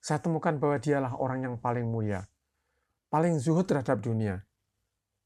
Saya temukan bahwa dialah orang yang paling mulia, paling zuhud terhadap dunia,